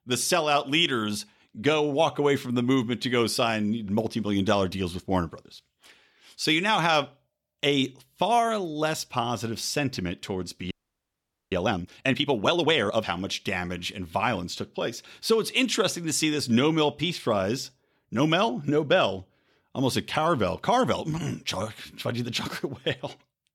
the sellout leaders go walk away from the movement to go sign multi million dollar deals with Warner Brothers. So you now have. A far less positive sentiment towards BLM and people well aware of how much damage and violence took place. So it's interesting to see this No Mel Peace Fries. No Mel? No Bell? Almost a like Carvel. Carvel? trying to do the chocolate whale.